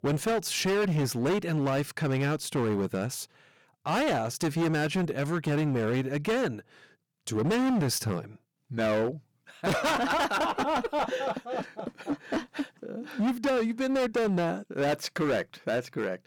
When Felt shared his late in life coming out story with us, I asked if he imagined ever getting married again to a man this time. No. you've, done, you've been there, done that. That's correct. That's correct.